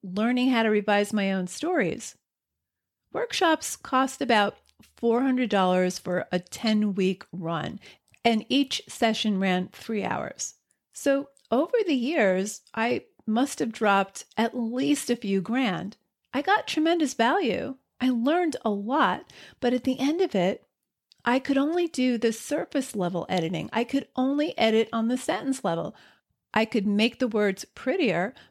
learning how to revise my own stories. Workshops cost about $400 for a 10 week run, and each session ran three hours. So over the years, I must have dropped at least a few grand. I got tremendous value. I learned a lot, but at the end of it, I could only do the surface level editing. I could only edit on the sentence level. I could make the words prettier,